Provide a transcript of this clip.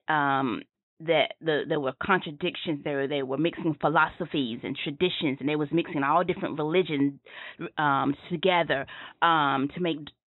that the there were contradictions there, they, they were mixing philosophies and traditions, and they was mixing all different religions um, together um, to make